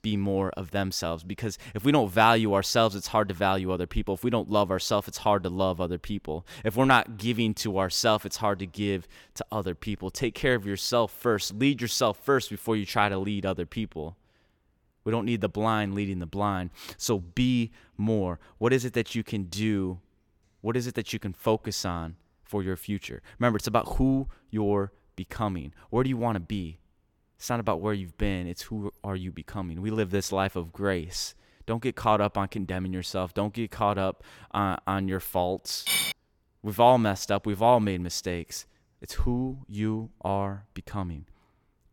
be more of themselves because if we don't value ourselves it's hard to value other people if we don't love ourselves it's hard to love other people if we're not giving to ourselves it's hard to give to other people take care of yourself first lead yourself first before you try to lead other people we don't need the blind leading the blind so be more what is it that you can do what is it that you can focus on for your future remember it's about who you're becoming where do you want to be it's not about where you've been it's who are you becoming we live this life of grace don't get caught up on condemning yourself don't get caught up uh, on your faults we've all messed up we've all made mistakes it's who you are becoming